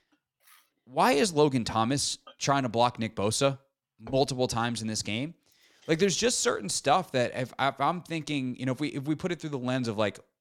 why is Logan Thomas trying to block Nick Bosa multiple times in this game like there's just certain stuff that if, if I'm thinking, you know, if we if we put it through the lens of like,